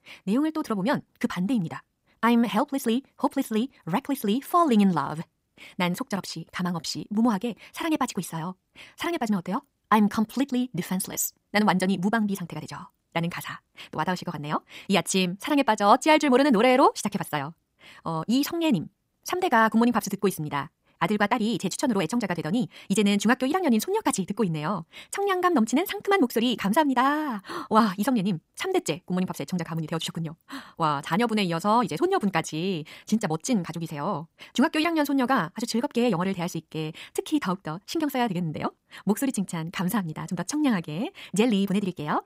내용을 또 들어보면 그 반대입니다. I'm helplessly, hopelessly, recklessly falling in love. 난 속절없이, 가망없이, 무모하게 사랑에 빠지고 있어요. 사랑에 빠지면 어때요? I'm completely defenseless. 나는 완전히 무방비 상태가 되죠. 라는 가사. 또 와닿으실 것 같네요. 이 아침 사랑에 빠져 어찌할 줄 모르는 노래로 시작해봤어요. 어 이성예 님. 3대가 굿모닝 밥스 듣고 있습니다. 아들과 딸이 제 추천으로 애청자가 되더니 이제는 중학교 1학년인 손녀까지 듣고 있네요. 청량감 넘치는 상큼한 목소리 감사합니다. 와 이성례님 3대째 굿모닝팝스 애청자 가문이 되어주셨군요. 와 자녀분에 이어서 이제 손녀분까지 진짜 멋진 가족이세요. 중학교 1학년 손녀가 아주 즐겁게 영어를 대할 수 있게 특히 더욱더 신경 써야 되겠는데요. 목소리 칭찬 감사합니다. 좀더 청량하게. 젤리 보내드릴게요.